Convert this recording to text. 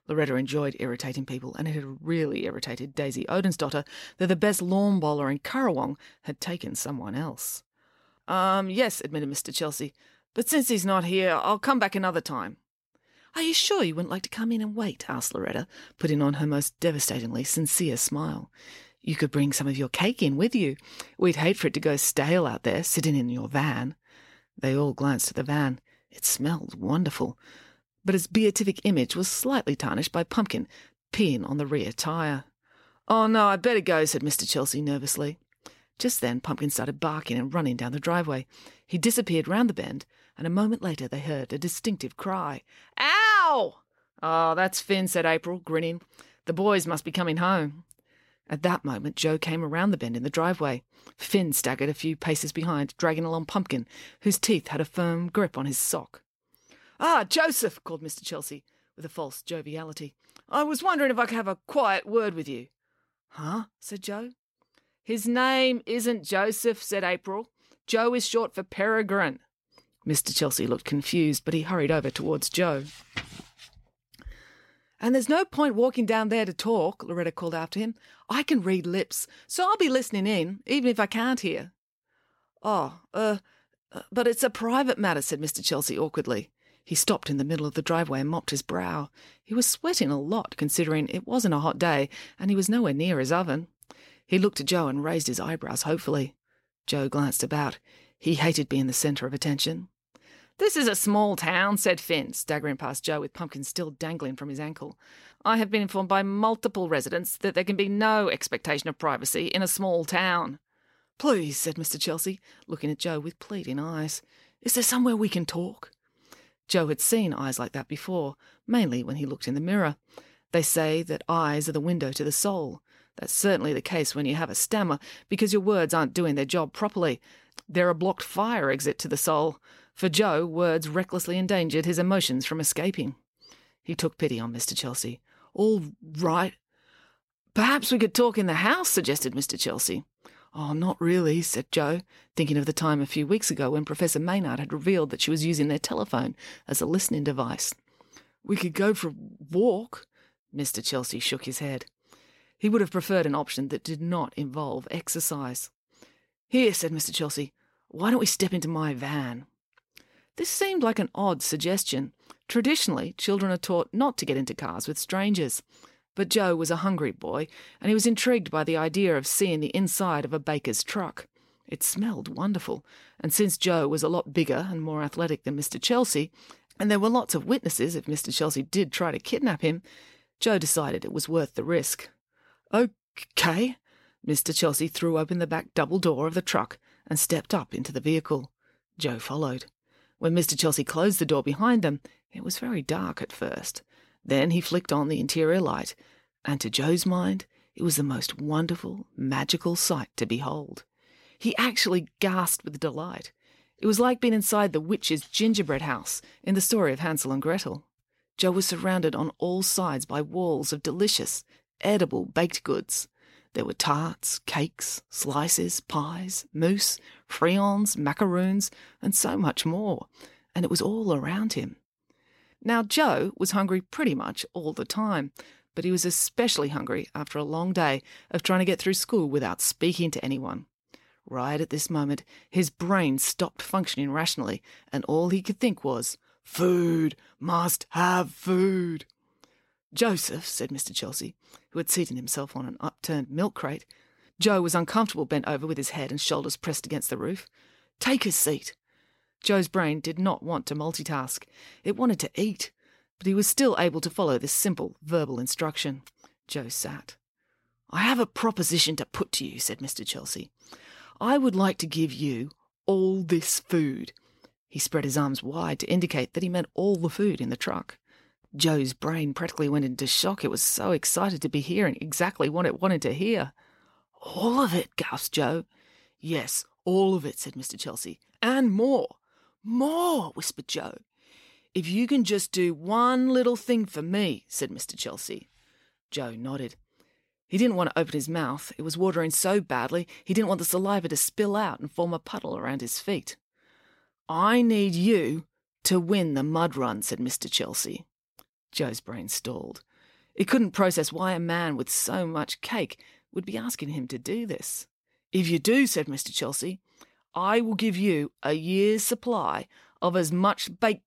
Loretta enjoyed irritating people, and it had really irritated Daisy Odin's daughter that the best lawn bowler in Karawong had taken someone else. Um, yes, admitted Mr. Chelsea. But since he's not here, I'll come back another time. Are you sure you wouldn't like to come in and wait? asked Loretta, putting on her most devastatingly sincere smile. You could bring some of your cake in with you. We'd hate for it to go stale out there, sitting in your van. They all glanced at the van. It smelled wonderful. But its beatific image was slightly tarnished by Pumpkin peeing on the rear tire. Oh, no, I'd better go, said Mr. Chelsea nervously. Just then, Pumpkin started barking and running down the driveway. He disappeared round the bend, and a moment later they heard a distinctive cry OW! Oh, that's Finn, said April, grinning. The boys must be coming home. At that moment, Joe came around the bend in the driveway. Finn staggered a few paces behind, dragging along Pumpkin, whose teeth had a firm grip on his sock. Ah, Joseph, called Mr. Chelsea, with a false joviality. I was wondering if I could have a quiet word with you. Huh? said Joe. His name isn't Joseph, said April. Joe is short for Peregrine. Mr. Chelsea looked confused, but he hurried over towards Joe. And there's no point walking down there to talk, Loretta called after him. I can read lips, so I'll be listening in, even if I can't hear. Oh, er, uh, uh, but it's a private matter, said Mr. Chelsea awkwardly. He stopped in the middle of the driveway and mopped his brow. He was sweating a lot, considering it wasn't a hot day, and he was nowhere near his oven. He looked at Joe and raised his eyebrows hopefully. Joe glanced about. He hated being the centre of attention. This is a small town, said Finn, staggering past Joe with pumpkins still dangling from his ankle. I have been informed by multiple residents that there can be no expectation of privacy in a small town. Please, said Mr Chelsea, looking at Joe with pleading eyes. Is there somewhere we can talk? Joe had seen eyes like that before, mainly when he looked in the mirror. They say that eyes are the window to the soul. That's certainly the case when you have a stammer, because your words aren't doing their job properly. They're a blocked fire exit to the soul. For Joe, words recklessly endangered his emotions from escaping. He took pity on Mr. Chelsea. All right. Perhaps we could talk in the house, suggested Mr. Chelsea. Oh, not really, said Joe, thinking of the time a few weeks ago when Professor Maynard had revealed that she was using their telephone as a listening device. We could go for a walk. Mr. Chelsea shook his head. He would have preferred an option that did not involve exercise. Here, said Mr. Chelsea, why don't we step into my van? This seemed like an odd suggestion. Traditionally, children are taught not to get into cars with strangers. But Joe was a hungry boy, and he was intrigued by the idea of seeing the inside of a baker's truck. It smelled wonderful, and since Joe was a lot bigger and more athletic than Mr. Chelsea, and there were lots of witnesses if Mr. Chelsea did try to kidnap him. Joe decided it was worth the risk. OK. Mr. Chelsea threw open the back double door of the truck and stepped up into the vehicle. Joe followed. When Mr. Chelsea closed the door behind them, it was very dark at first. Then he flicked on the interior light, and to Joe's mind, it was the most wonderful, magical sight to behold. He actually gasped with delight. It was like being inside the witch's gingerbread house in the story of Hansel and Gretel. Joe was surrounded on all sides by walls of delicious, edible baked goods. There were tarts, cakes, slices, pies, mousse, friands, macaroons, and so much more, and it was all around him. Now, Joe was hungry pretty much all the time, but he was especially hungry after a long day of trying to get through school without speaking to anyone. Right at this moment, his brain stopped functioning rationally, and all he could think was, Food must have food. Joseph, said Mr. Chelsea, who had seated himself on an upturned milk crate. Joe was uncomfortable bent over with his head and shoulders pressed against the roof. Take a seat. Joe's brain did not want to multitask. It wanted to eat. But he was still able to follow this simple verbal instruction. Joe sat. I have a proposition to put to you, said Mr. Chelsea. I would like to give you all this food. He spread his arms wide to indicate that he meant all the food in the truck. Joe's brain practically went into shock. It was so excited to be hearing exactly what it wanted to hear. All of it, gasped Joe. Yes, all of it, said Mr. Chelsea. And more. More, whispered Joe. If you can just do one little thing for me, said Mr. Chelsea. Joe nodded. He didn't want to open his mouth. It was watering so badly, he didn't want the saliva to spill out and form a puddle around his feet. I need you to win the mud run, said Mr. Chelsea. Joe's brain stalled. It couldn't process why a man with so much cake would be asking him to do this. If you do, said Mr. Chelsea, I will give you a year's supply of as much baked